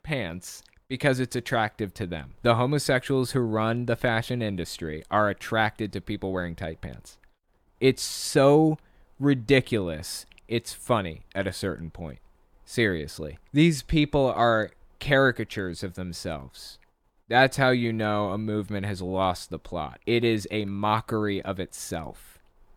pants because it's attractive to them the homosexuals who run the fashion industry are attracted to people wearing tight pants it's so ridiculous it's funny at a certain point seriously these people are caricatures of themselves that's how you know a movement has lost the plot it is a mockery of itself